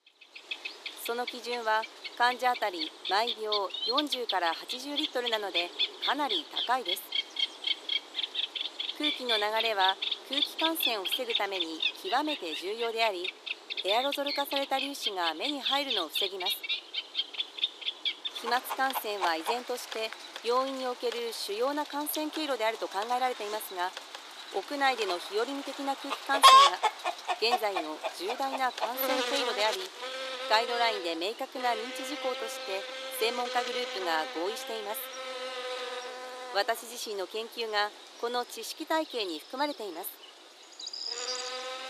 。その基準は、患者あたり毎秒40から80リットルなのでかなり高いです。空空気気のの流れれは空気感染をを防防ぐたためめにに極めて重要であり、エアロゾル化された粒子が目に入るのを防ぎます。飛沫感染は依然として病院における主要な感染経路であると考えられていますが屋内での日和見的な空気感染が現在の重大な感染経路でありガイドラインで明確な認知事項として専門家グループが合意しています。私自身の研究がこの知識体系に含まれています